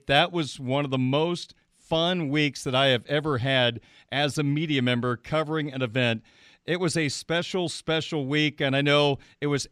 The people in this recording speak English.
That was one of the most fun weeks that I have ever had as a media member covering an event. It was a special, special week, and I know it was